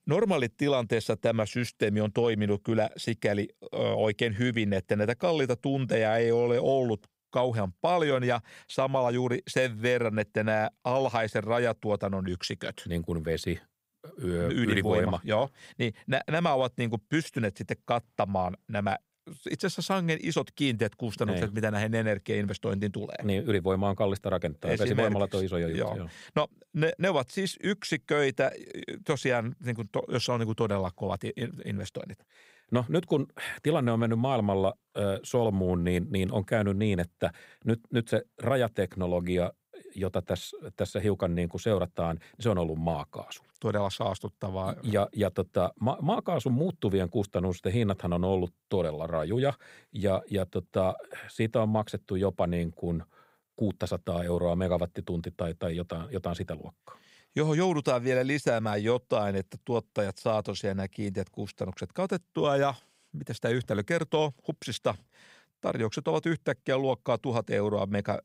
tilanteessa tämä systeemi on toiminut kyllä sikäli oikein hyvin, että näitä kalliita tunteja ei ole ollut kauhean paljon ja samalla juuri sen verran, että nämä alhaisen rajatuotannon yksiköt, niin kuin vesi, yö, ydinvoima, ydinvoima. Joo, niin nämä ovat niin kuin pystyneet sitten kattamaan nämä, itse asiassa Sangen isot kiinteät kustannukset, Ei. mitä näihin energiainvestointiin tulee. Niin, ydinvoimaa on kallista rakentaa. Esimerkiksi. Ydinvoimalla on isoja juttuja. Jo. No, ne, ne ovat siis yksiköitä, tosiaan, niin kuin to, jossa on niin kuin todella kovat investoinnit. No, nyt kun tilanne on mennyt maailmalla ö, solmuun, niin, niin on käynyt niin, että nyt, nyt se rajateknologia – jota tässä, hiukan seurataan, niin se on ollut maakaasu. Todella saastuttavaa. Ja, ja tota, maakaasun muuttuvien kustannusten hinnathan on ollut todella rajuja, ja, ja tota, siitä on maksettu jopa niin kuin 600 euroa megawattitunti tai, jotain, jotain sitä luokkaa. Joo, joudutaan vielä lisäämään jotain, että tuottajat saatoisivat nämä kiinteät kustannukset katettua, ja mitä sitä yhtälö kertoo, hupsista, Tarjoukset ovat yhtäkkiä luokkaa 1000 euroa